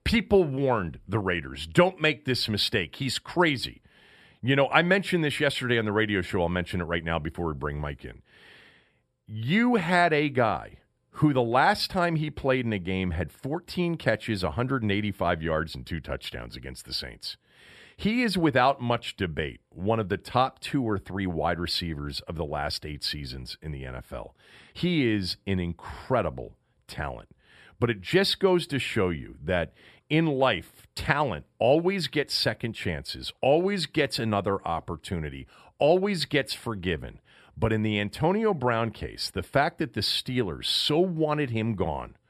People warned the Raiders don't make this mistake. He's crazy. You know, I mentioned this yesterday on the radio show. I'll mention it right now before we bring Mike in. You had a guy who, the last time he played in a game, had 14 catches, 185 yards, and two touchdowns against the Saints. He is, without much debate, one of the top two or three wide receivers of the last eight seasons in the NFL. He is an incredible talent. But it just goes to show you that. In life, talent always gets second chances, always gets another opportunity, always gets forgiven. But in the Antonio Brown case, the fact that the Steelers so wanted him gone,